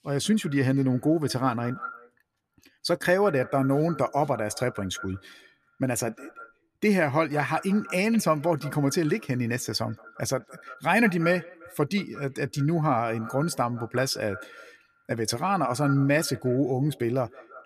og jeg synes jo, de har hentet nogle gode veteraner ind, så kræver det, at der er nogen, der op og deres træbringsskud. Men altså, det, det her hold, jeg har ingen anelse om, hvor de kommer til at ligge hen i næste sæson. Altså, regner de med fordi at, de nu har en grundstamme på plads af, af, veteraner, og så en masse gode unge spillere,